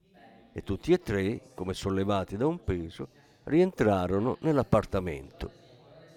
e tutti e tre, come sollevati da un peso, rientrarono nell'appartamento.